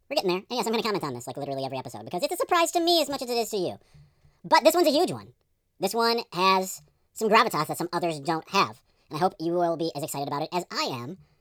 We're getting there. And yes, I'm going to comment on this like literally every episode because it's a surprise to me as much as it is to you. But this one's a huge one. This one has some gravitas that some others don't have. And I hope you will be as excited about it as I am